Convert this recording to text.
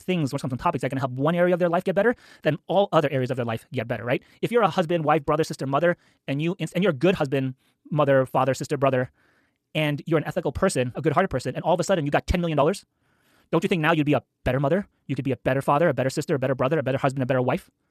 things, once come to some topics that are going to help one area of their life get better, then all other areas of their life get better. Right? If you're a husband, wife, brother, sister, mother, and you inst- and you're a good husband, mother, father, sister, brother, and you're an ethical person, a good hearted person, and all of a sudden you got ten million dollars, don't you think now you'd be a better mother? You could be a better father, a better sister, a better brother, a better husband, a better wife.